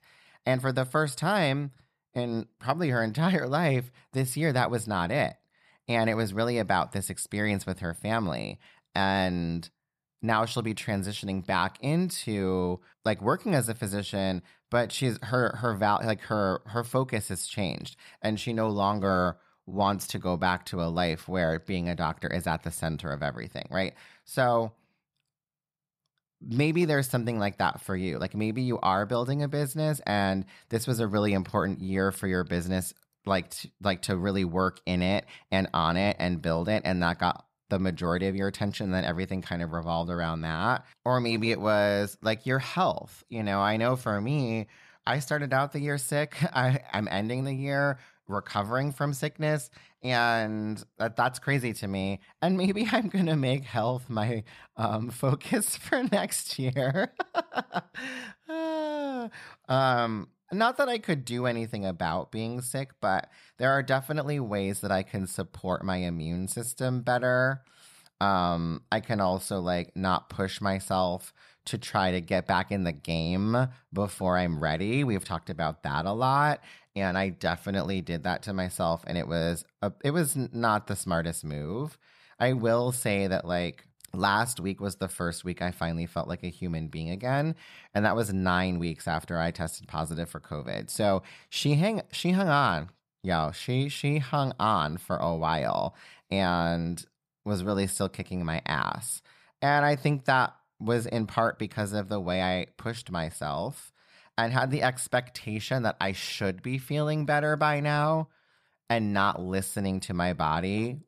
And for the first time in probably her entire life, this year, that was not it and it was really about this experience with her family and now she'll be transitioning back into like working as a physician but she's her her value like her her focus has changed and she no longer wants to go back to a life where being a doctor is at the center of everything right so maybe there's something like that for you like maybe you are building a business and this was a really important year for your business like to, like to really work in it and on it and build it and that got the majority of your attention. Then everything kind of revolved around that. Or maybe it was like your health. You know, I know for me, I started out the year sick. I, I'm ending the year recovering from sickness, and that, that's crazy to me. And maybe I'm gonna make health my um, focus for next year. um not that i could do anything about being sick but there are definitely ways that i can support my immune system better um, i can also like not push myself to try to get back in the game before i'm ready we've talked about that a lot and i definitely did that to myself and it was a, it was not the smartest move i will say that like Last week was the first week I finally felt like a human being again. And that was nine weeks after I tested positive for COVID. So she hung she hung on. Yo, yeah, she she hung on for a while and was really still kicking my ass. And I think that was in part because of the way I pushed myself and had the expectation that I should be feeling better by now. And not listening to my body,